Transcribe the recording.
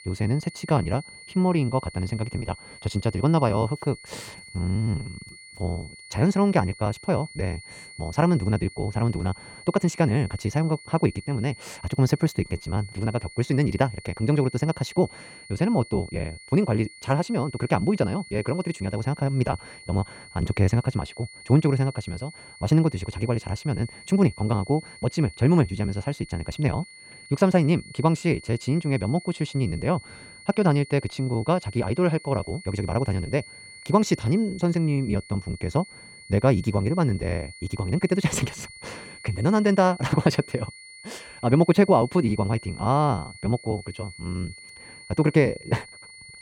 요새는 새치가 아니라 흰머리인 것 같다는 생각이 듭니다. 저 진짜 늙었나 봐요. 흑흑. 음, 뭐, 자연스러운 게 아닐까 싶어요. 네. 뭐, 사람은 누구나 늙고, 사람은 누구나 똑같은 시간을 같이 사용하고 있기 때문에, 아, 조금은 슬플 수도 있겠지만, 누구나가 겪을 수 있는 일이다. 이렇게 긍정적으로 또 생각하시고, 요새는 뭐~ 또예 본인 관리 잘하시면 또 그렇게 안 보이잖아요 예 그런 것들이 중요하다고 생각합니다 너무 안 좋게 생각하지 마시고 좋은 쪽으로 생각하시면서 맛있는 거 드시고 자기 관리 잘하시면은 충분히 건강하고 멋짐을 젊음을 유지하면서 살수 있지 않을까 싶네요 6 3 4인님 기광 씨제 지인 중에 면먹고 출신이 있는데요. 학교 다닐 때그 친구가 자기 아이돌할 거라고 여기저기 말하고 다녔는데 기광 씨 담임 선생님이었던 분께서 내가 이기광이를 봤는데 이기광이는 그때도 잘 생겼어. 근데 넌안 된다라고 하셨대요. 아면목고 최고 아웃풋 이기광 화이팅. 아면목고 그렇죠. 음또 아, 그렇게.